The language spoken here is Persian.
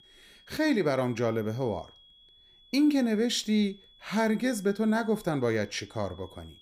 خیلی برام جالبه هوار این که نوشتی هرگز به تو نگفتن باید چی کار بکنی